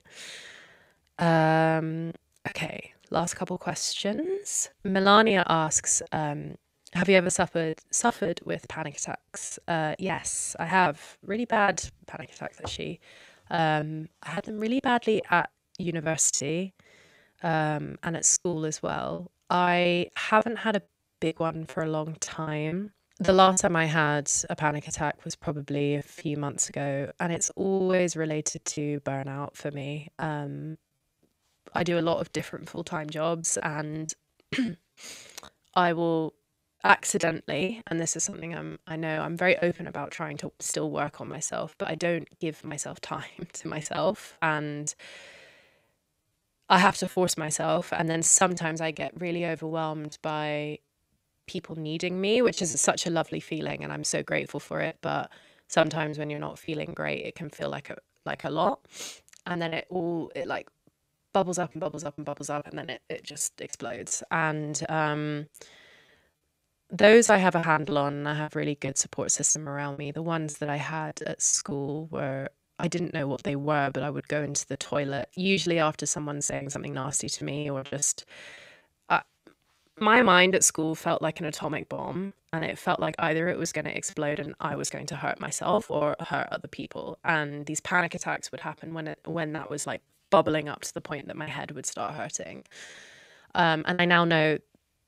Um okay, last couple questions. Melania asks um have you ever suffered suffered with panic attacks? Uh, yes, I have. Really bad panic attacks. Actually, um, I had them really badly at university um, and at school as well. I haven't had a big one for a long time. The last time I had a panic attack was probably a few months ago, and it's always related to burnout for me. Um, I do a lot of different full time jobs, and I will accidentally and this is something i'm i know i'm very open about trying to still work on myself but i don't give myself time to myself and i have to force myself and then sometimes i get really overwhelmed by people needing me which is such a lovely feeling and i'm so grateful for it but sometimes when you're not feeling great it can feel like a like a lot and then it all it like bubbles up and bubbles up and bubbles up and then it, it just explodes and um those I have a handle on, and I have really good support system around me. The ones that I had at school were I didn't know what they were, but I would go into the toilet usually after someone saying something nasty to me or just. Uh, my mind at school felt like an atomic bomb, and it felt like either it was going to explode and I was going to hurt myself or hurt other people. And these panic attacks would happen when it when that was like bubbling up to the point that my head would start hurting, um, and I now know.